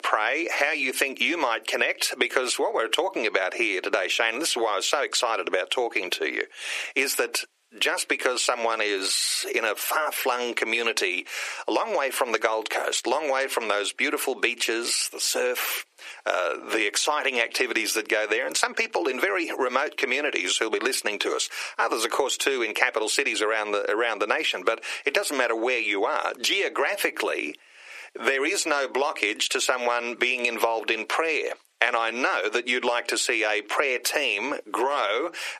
pray how you think you might connect because what we're talking about here today Shane and this is why I was so excited about talking to you is that just because someone is in a far flung community a long way from the gold coast long way from those beautiful beaches the surf uh, the exciting activities that go there and some people in very remote communities who will be listening to us others of course too in capital cities around the around the nation but it doesn't matter where you are geographically there is no blockage to someone being involved in prayer. And I know that you'd like to see a prayer team grow